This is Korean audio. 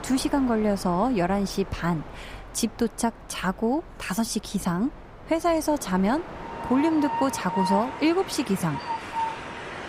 2시간 걸려서 11시 반. 집 도착 자고 5시 기상. 회사에서 자면 볼륨 듣고 자고서 7시 기상.